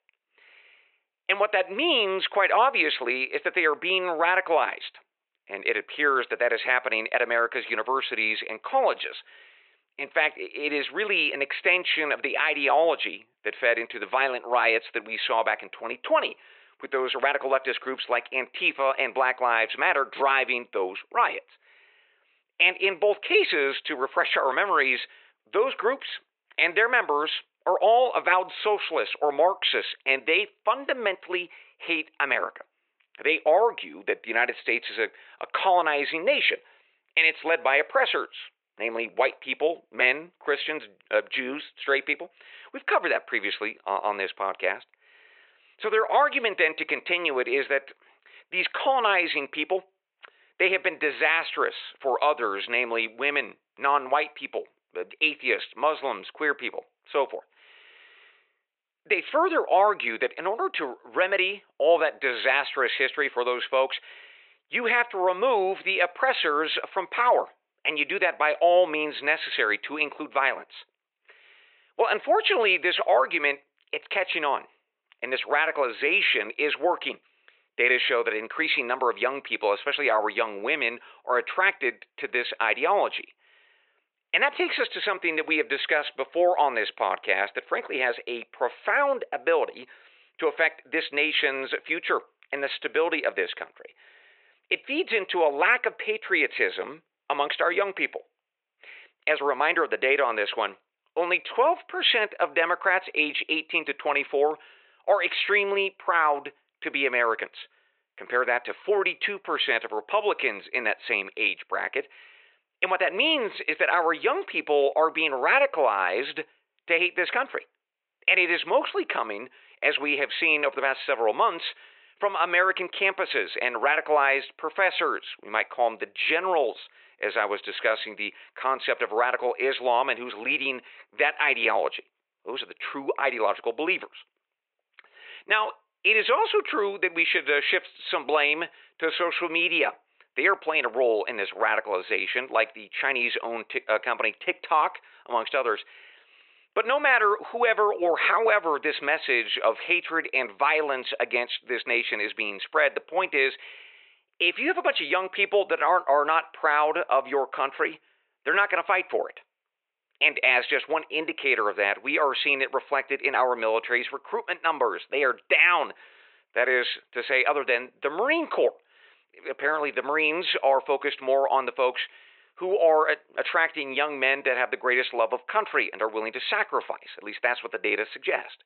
And what that means, quite obviously, is that they are being radicalized. And it appears that that is happening at America's universities and colleges. In fact, it is really an extension of the ideology that fed into the violent riots that we saw back in 2020, with those radical leftist groups like Antifa and Black Lives Matter driving those riots. And in both cases, to refresh our memories, those groups and their members are all avowed socialists or marxists and they fundamentally hate america they argue that the united states is a, a colonizing nation and it's led by oppressors namely white people men christians uh, jews straight people we've covered that previously on, on this podcast so their argument then to continue it is that these colonizing people they have been disastrous for others namely women non-white people atheists, Muslims, queer people, so forth. They further argue that in order to remedy all that disastrous history for those folks, you have to remove the oppressors from power and you do that by all means necessary to include violence. Well unfortunately, this argument it's catching on, and this radicalization is working. Data show that increasing number of young people, especially our young women, are attracted to this ideology. And that takes us to something that we have discussed before on this podcast that, frankly, has a profound ability to affect this nation's future and the stability of this country. It feeds into a lack of patriotism amongst our young people. As a reminder of the data on this one, only 12% of Democrats aged 18 to 24 are extremely proud to be Americans. Compare that to 42% of Republicans in that same age bracket. And what that means is that our young people are being radicalized to hate this country. And it is mostly coming, as we have seen over the past several months, from American campuses and radicalized professors. We might call them the generals, as I was discussing the concept of radical Islam and who's leading that ideology. Those are the true ideological believers. Now, it is also true that we should shift some blame to social media. They are playing a role in this radicalization, like the Chinese owned t- uh, company TikTok, amongst others. But no matter whoever or however this message of hatred and violence against this nation is being spread, the point is if you have a bunch of young people that aren- are not proud of your country, they're not going to fight for it. And as just one indicator of that, we are seeing it reflected in our military's recruitment numbers. They are down. That is to say, other than the Marine Corps apparently the marines are focused more on the folks who are attracting young men that have the greatest love of country and are willing to sacrifice at least that's what the data suggest